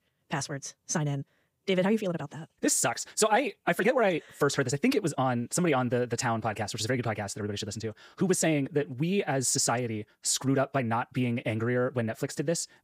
passwords. Sign in, David. How are you feeling about that? This sucks. So I. I forget where I first heard this. I think it was on somebody on the the town podcast, which is a very good podcast that everybody should listen to. Who was saying that we as society screwed up by not being angrier when Netflix did this